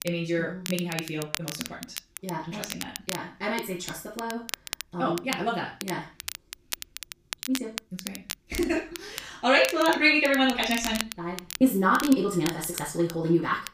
it means you're mm-hmm. making how you feel the most important. Yeah. And trusting I'm, that. Yeah. I might say trust the flow. Um, oh. Yeah. I love that. Yeah. Me too. That's great. All right, well, have a great week, everyone. We'll catch you next time. Bye. Is not being able to manifest successfully holding you back?